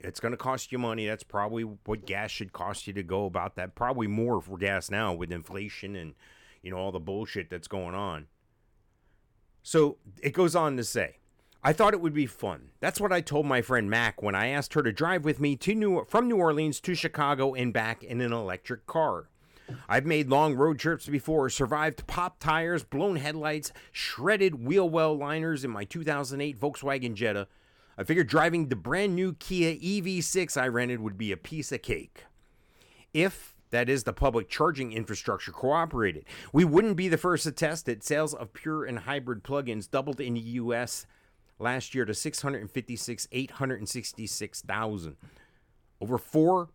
It's gonna cost you money. That's probably what gas should cost you to go about that. Probably more for gas now with inflation and you know all the bullshit that's going on. So it goes on to say, I thought it would be fun. That's what I told my friend Mac when I asked her to drive with me to New from New Orleans to Chicago and back in an electric car. I've made long road trips before, survived pop tires, blown headlights, shredded wheel well liners in my 2008 Volkswagen Jetta i figured driving the brand new kia ev6 i rented would be a piece of cake. if that is the public charging infrastructure cooperated, we wouldn't be the first to test it. sales of pure and hybrid plugins doubled in the u.s. last year to 656,866,000. over